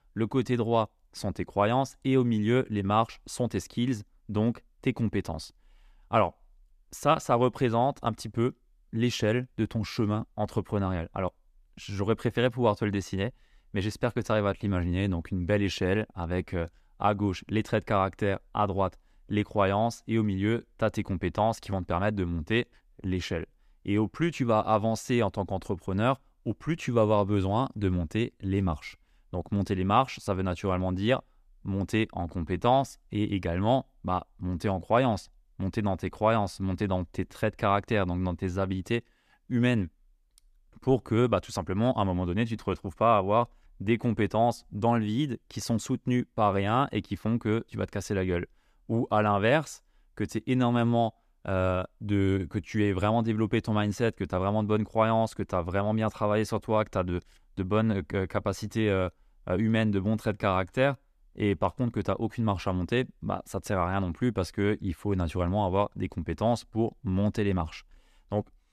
le côté droit sont tes croyances et au milieu, les marches sont tes skills, donc tes compétences. Alors ça, ça représente un petit peu l'échelle de ton chemin entrepreneurial. Alors j'aurais préféré pouvoir te le dessiner, mais j'espère que tu arrives à te l'imaginer. Donc une belle échelle avec à gauche les traits de caractère, à droite les croyances et au milieu, tu as tes compétences qui vont te permettre de monter l'échelle. Et au plus tu vas avancer en tant qu'entrepreneur, au plus tu vas avoir besoin de monter les marches. Donc monter les marches, ça veut naturellement dire monter en compétences et également bah, monter en croyances, monter dans tes croyances, monter dans tes traits de caractère, donc dans tes habiletés humaines, pour que bah, tout simplement, à un moment donné, tu ne te retrouves pas à avoir des compétences dans le vide qui sont soutenues par rien et qui font que tu vas te casser la gueule. Ou à l'inverse, que tu es énormément. Euh, de que tu aies vraiment développé ton mindset, que tu as vraiment de bonnes croyances, que tu as vraiment bien travaillé sur toi, que tu as de, de bonnes capacités euh, humaines, de bons traits de caractère, et par contre que tu n'as aucune marche à monter, bah ça ne sert à rien non plus parce qu'il faut naturellement avoir des compétences pour monter les marches. Donc